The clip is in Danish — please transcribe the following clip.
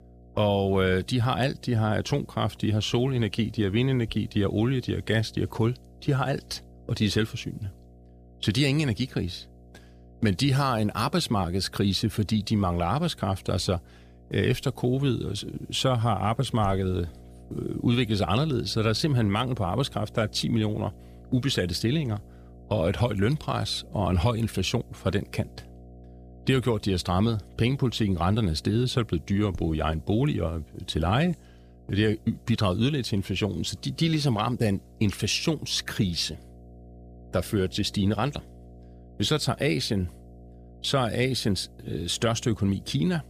Og de har alt. De har atomkraft, de har solenergi, de har vindenergi, de har olie, de har gas, de har kul. De har alt, og de er selvforsynende. Så de er ingen energikris. Men de har en arbejdsmarkedskrise, fordi de mangler arbejdskraft. Altså, efter covid, så har arbejdsmarkedet udviklet sig anderledes. Så der er simpelthen mangel på arbejdskraft. Der er 10 millioner ubesatte stillinger og et højt lønpres og en høj inflation fra den kant. Det har gjort, at de har strammet pengepolitikken, renterne er steget, så er det blevet dyrere at bo i egen bolig og til leje. Det har bidraget yderligere til inflationen, så de, de er ligesom ramt af en inflationskrise, der fører til stigende renter. Hvis så tager Asien, så er Asiens øh, største økonomi Kina